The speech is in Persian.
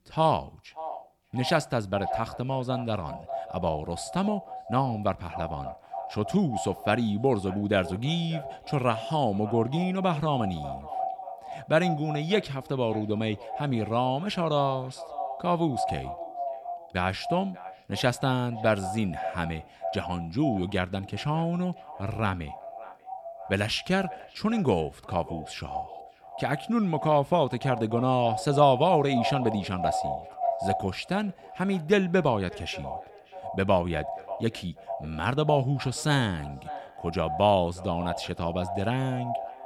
تاج نشست از بر تخت مازندران ابا رستم و نام پهلوان چو توس و فری برز و گودرز و گیو چو رهام و گرگین و بهرام نیو بر این گونه یک هفته با و می همی رامش آراست کاووس به نشستند بر زین همه جهانجوی و گردن کشان و رمه بلشکر چون این گفت کابوس شاه که اکنون مکافات کرده گناه سزاوار ایشان به دیشان رسید ز کشتن همی دل به باید کشید به یکی مرد با هوش و سنگ کجا باز داند شتاب از درنگ